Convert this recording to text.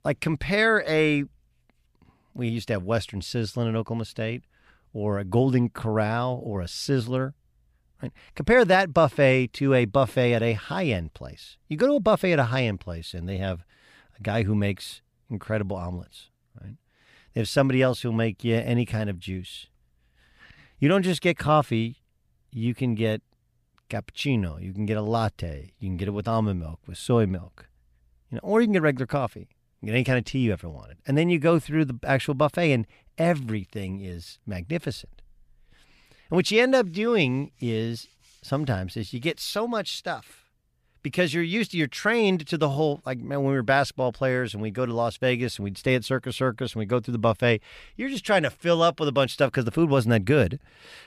like compare a we used to have Western Sizzlin in Oklahoma State, or a Golden Corral, or a Sizzler, right? Compare that buffet to a buffet at a high end place. You go to a buffet at a high end place and they have a guy who makes incredible omelets, right? They have somebody else who'll make you yeah, any kind of juice. You don't just get coffee, you can get cappuccino you can get a latte you can get it with almond milk with soy milk you know or you can get regular coffee you can get any kind of tea you ever wanted and then you go through the actual buffet and everything is magnificent and what you end up doing is sometimes is you get so much stuff, because you're used to, you're trained to the whole, like man, when we were basketball players and we go to Las Vegas and we'd stay at Circus Circus and we go through the buffet, you're just trying to fill up with a bunch of stuff because the food wasn't that good.